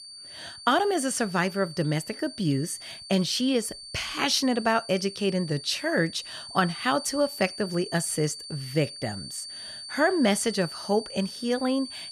Autumn is a survivor of domestic abuse and she is passionate about educating the church on how to effectively assist victims. Her message of hope and healing